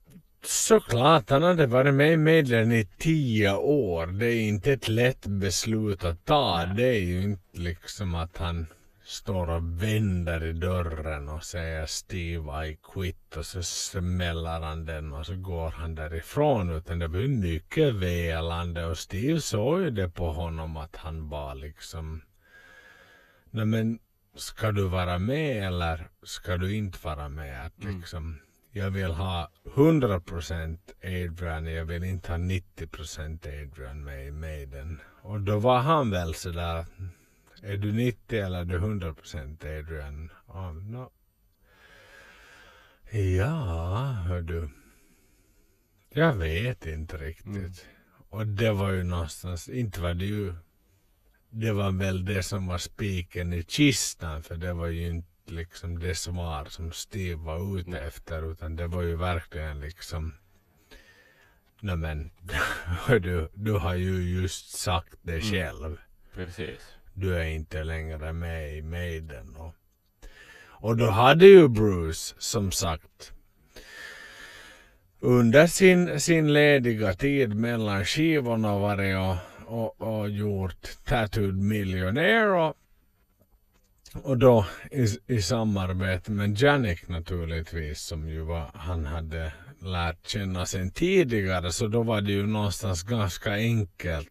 såklart. Han hade varit med i Maiden i tio år. Det är inte ett lätt beslut att ta. Nej. Det är ju inte liksom att han står och vänder i dörren och säger Steve I quit. Och så smällar han den och så går han därifrån. Utan det blir mycket velande. Och Steve såg ju det på honom att han bara liksom. Nej men ska du vara med eller ska du inte vara med? Att liksom, mm. Jag vill ha 100% Adrian. Jag vill inte ha 90% Adrian med i Maiden. Och då var han väl sådär. Är du 90 eller är du 100% Adrian? Oh, no. Ja hör du jag vet inte riktigt. Det var väl det som var spiken i kistan. För Det var ju inte liksom det svar som, som Steve var ute efter. Mm. Utan det var ju verkligen liksom... Nämen, du, du har ju just sagt det själv. Mm. Precis. Du är inte längre med i Maiden. Och, och då hade ju Bruce som sagt under sin, sin lediga tid mellan skivorna jag och, och, och gjort Tattooed Millionaire. Och, och då i, i samarbete med Jannik naturligtvis, som ju, han hade lärt känna sen tidigare. Så då var det ju någonstans ganska